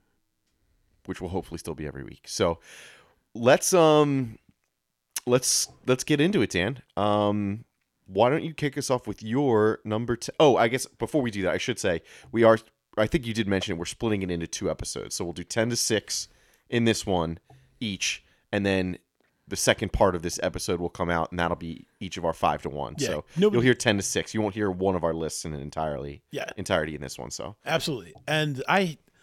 which will hopefully still be every week. So let's um, let's let's get into it, Dan. Um, why don't you kick us off with your number? T- oh, I guess before we do that, I should say we are. I think you did mention it, we're splitting it into two episodes. So we'll do ten to six in this one each, and then. The second part of this episode will come out, and that'll be each of our five to one. Yeah. So Nobody, you'll hear ten to six. You won't hear one of our lists in an entirely yeah. entirety in this one. So absolutely, and I,